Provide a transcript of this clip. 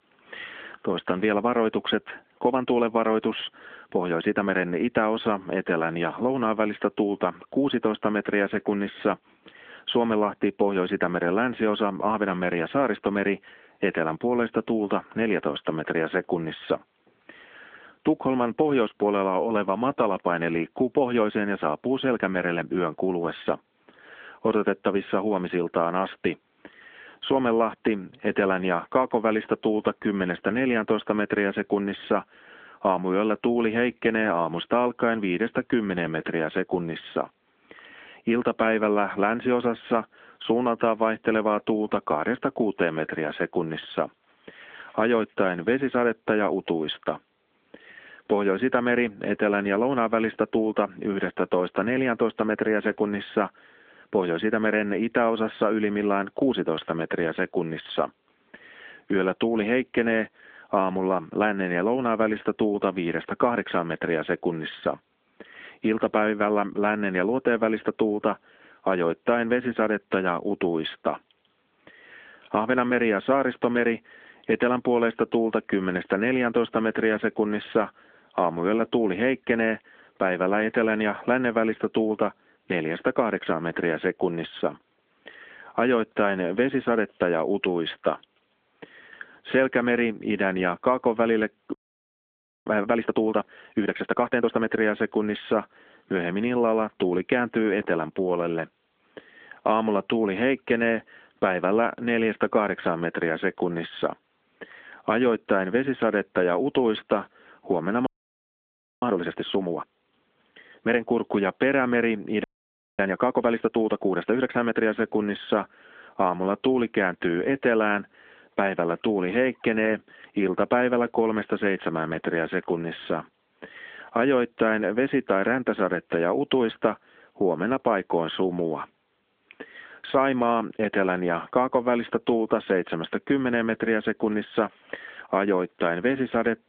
Toistan vielä varoitukset. Kovan tuulen varoitus, Pohjois-Itämeren itäosa, etelän ja lounaan välistä tuulta 16 metriä sekunnissa. Suomenlahti, Pohjois-Itämeren länsiosa, Ahvenanmeri ja Saaristomeri, etelän puolesta tuulta 14 metriä sekunnissa. Tukholman pohjoispuolella oleva matalapaine liikkuu pohjoiseen ja saapuu selkämerelle yön kuluessa. Odotettavissa huomisiltaan asti. Suomenlahti, etelän ja kaakon välistä tuulta 10-14 metriä sekunnissa. Aamuyöllä tuuli heikkenee aamusta alkaen 5-10 metriä sekunnissa. Iltapäivällä länsiosassa suunnaltaan vaihtelevaa tuulta 2-6 metriä sekunnissa. Ajoittain vesisadetta ja utuista. Pohjois-Itämeri, etelän ja lounaan välistä tuulta 11-14 metriä sekunnissa. Pohjois-Itämeren itäosassa ylimillään 16 metriä sekunnissa. Yöllä tuuli heikkenee, aamulla lännen ja lounaan välistä tuulta 5-8 metriä sekunnissa. Iltapäivällä lännen ja luoteen välistä tuulta, ajoittain vesisadetta ja utuista. Ahvenanmeri ja saaristomeri, etelän puolesta tuulta 10-14 metriä sekunnissa, aamuyöllä tuuli heikkenee, päivällä etelän ja lännen välistä tuulta 4-8 metriä sekunnissa. Ajoittain vesisadetta ja utuista. Selkämeri idän ja kaakon välille, äh, välistä tuulta, 9-12 metriä sekunnissa, myöhemmin illalla tuuli kääntyy etelän puolelle. Aamulla tuuli heikkenee, päivällä 4-8 metriä sekunnissa. Ajoittain vesisadetta ja utuista, huomenna mahdollisesti sumua. Merenkurkku ja perämeri, idän ja kaakovälistä tuulta 6-9 metriä sekunnissa, aamulla tuuli kääntyy etelään, päivällä tuuli heikkenee, iltapäivällä 3-7 metriä sekunnissa. Ajoittain vesi- tai räntäsadetta ja utuista huomenna paikoin sumua. Saimaa, etelän ja kaakon tuulta 70 metriä sekunnissa. Ajoittain